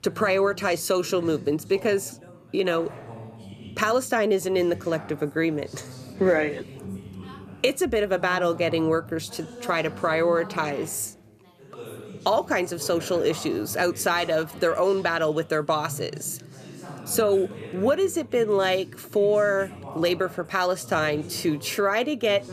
to prioritize social movements because, you know, Palestine isn't in the collective agreement. Right. right. It's a bit of a battle getting workers to try to prioritize all kinds of social issues outside of their own battle with their bosses. So, what has it been like for Labor for Palestine to try to get